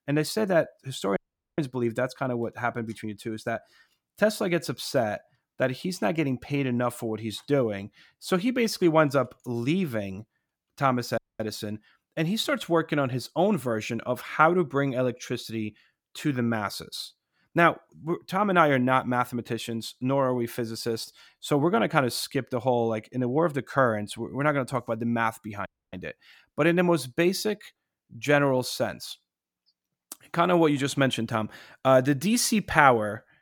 and they said that historians believe that's kind of what happened between the two is that tesla gets upset that he's not getting paid enough for what he's doing so he basically winds up leaving thomas edison and he starts working on his own version of how to bring electricity to the masses now, we're, Tom and I are not mathematicians, nor are we physicists, so we're going to kind of skip the whole like in the war of the currents. We're, we're not going to talk about the math behind it, but in the most basic, general sense, kind of what you just mentioned, Tom, uh, the DC power